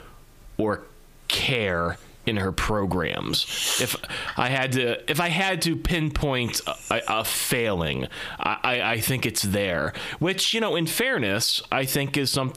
or care in her programs. If I had to, if I had to pinpoint a, a failing, I, I think it's there. Which, you know, in fairness, I think is